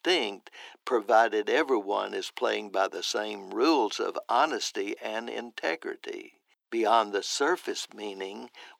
provided everyone is playing by the same rules of honesty and integrity. Beyond the surface meaning,